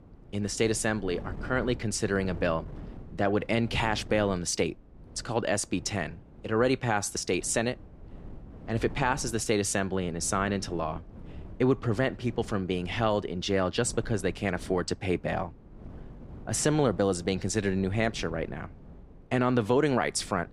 in the state assembly are currently considering a bill that would end cash bail in the state. It's called SB 10. It already passed the state senate, and if it passes the state assembly and is signed into law, it would prevent people from being held in jail just because they can't afford to pay bail. A similar bill is being considered in New Hampshire right now. And on the voting rights front,